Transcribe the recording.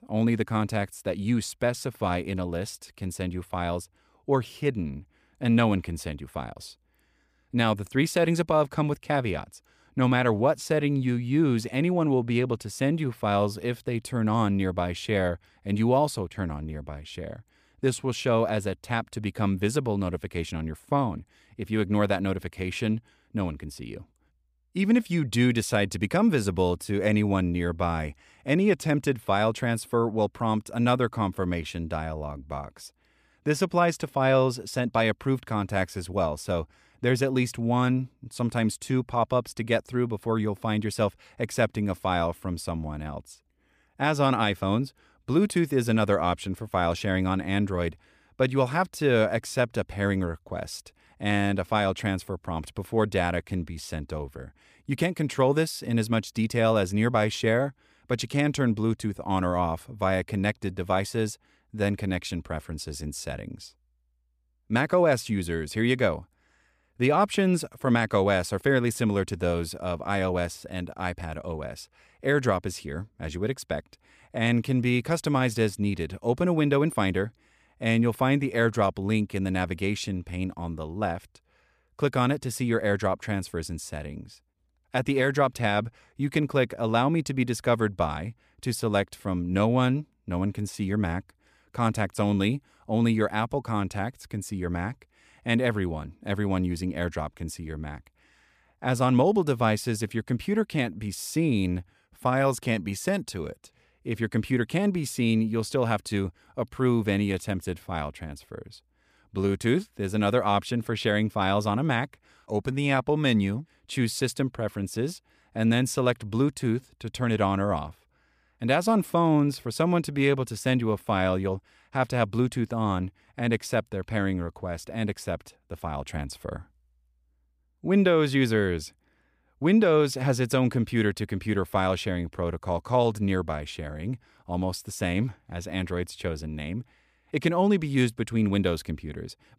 only the contacts that you specify in a list can send you files, or Hidden, and no one can send you files. Now, the three settings above come with caveats. No matter what setting you use, anyone will be able to send you files if they turn on Nearby Share and you also turn on Nearby Share. This will show as a tap to become visible notification on your phone. If you ignore that notification, no one can see you. Even if you do decide to become visible to anyone nearby, any attempted file transfer will prompt another confirmation dialog box. This applies to files sent by approved contacts as well, so there's at least one, sometimes two pop ups to get through before you'll find yourself accepting a file from someone else. As on iPhones, Bluetooth is another option for file sharing on Android, but you'll have to accept a pairing request and a file transfer prompt before data can be sent over. You can't control this in as much detail as nearby share, but you can turn Bluetooth on or off via connected devices. Then connection preferences in settings. Mac OS users, here you go. The options for Mac OS are fairly similar to those of iOS and iPad OS. Airdrop is here, as you would expect, and can be customized as needed. Open a window in Finder, and you'll find the Airdrop link in the navigation pane on the left. Click on it to see your airdrop transfers and settings. At the Airdrop tab, you can click Allow Me to be discovered by to select from no one, no one can see your Mac. Contacts only, only your Apple contacts can see your Mac, and everyone, everyone using AirDrop can see your Mac. As on mobile devices, if your computer can't be seen, files can't be sent to it. If your computer can be seen, you'll still have to approve any attempted file transfers. Bluetooth is another option for sharing files on a Mac. Open the Apple menu, choose System Preferences, and then select Bluetooth to turn it on or off. And as on phones, for someone to be able to send you a file, you'll have to have Bluetooth on and accept their pairing request and accept the file transfer. Windows users. Windows has its own computer to computer file sharing protocol called Nearby Sharing, almost the same as Android's chosen name. It can only be used between Windows computers,